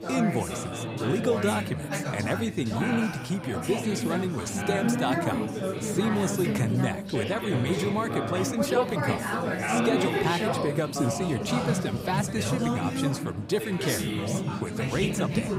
invoices, legal documents, and everything you need to keep your business running with Stamps.com. Seamlessly connect with every major marketplace and shopping cart. Schedule package pickups and see your cheapest and fastest shipping options from different carriers. With rates up to